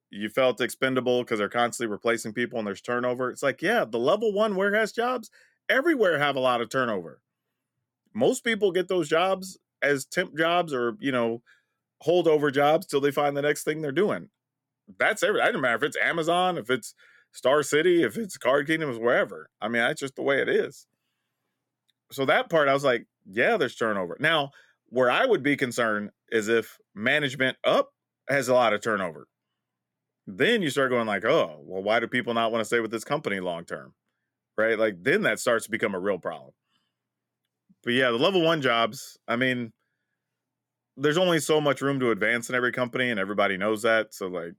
you felt expendable because they're constantly replacing people and there's turnover. It's like, yeah, the level one warehouse jobs everywhere have a lot of turnover. Most people get those jobs as temp jobs or, you know, holdover jobs till they find the next thing they're doing. That's every, I don't matter if it's Amazon, if it's Star City, if it's Card Kingdoms, wherever. I mean, that's just the way it is. So that part, I was like, yeah there's turnover now where i would be concerned is if management up has a lot of turnover then you start going like oh well why do people not want to stay with this company long term right like then that starts to become a real problem but yeah the level 1 jobs i mean there's only so much room to advance in every company and everybody knows that so